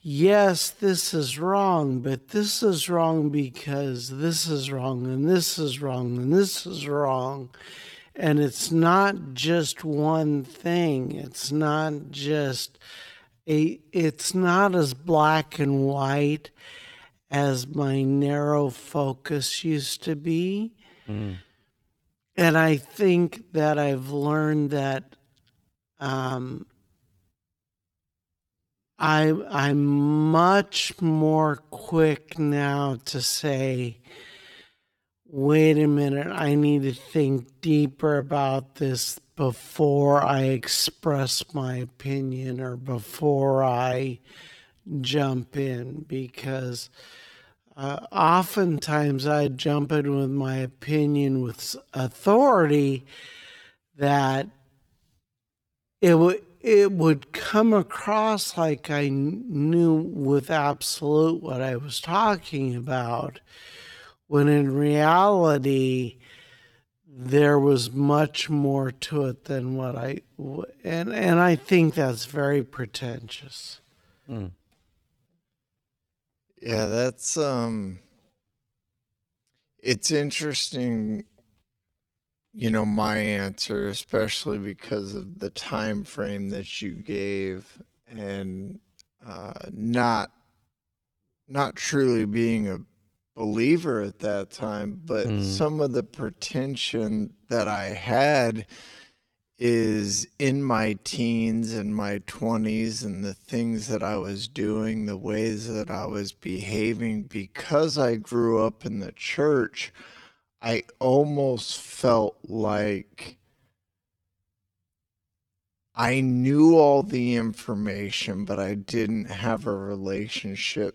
yes, this is wrong, but this is wrong because this is wrong and this is wrong and this is wrong. And it's not just one thing. It's not just, it's not as black and white as my narrow focus used to be. Mm. And I think that I've learned that um, I, I'm much more quick now to say, wait a minute, I need to think deeper about this before I express my opinion or before I jump in because. Uh, oftentimes, I'd jump in with my opinion with authority, that it would it would come across like I n- knew with absolute what I was talking about, when in reality, there was much more to it than what I w- and, and I think that's very pretentious. Mm. Yeah, that's um, it's interesting, you know my answer especially because of the time frame that you gave and uh not not truly being a believer at that time, but mm. some of the pretension that I had is in my teens and my 20s and the things that I was doing the ways that I was behaving because I grew up in the church I almost felt like I knew all the information but I didn't have a